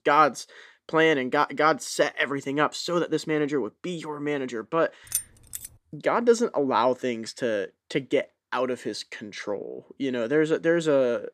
god's plan and god, god set everything up so that this manager would be your manager but god doesn't allow things to to get out of his control you know there's a there's a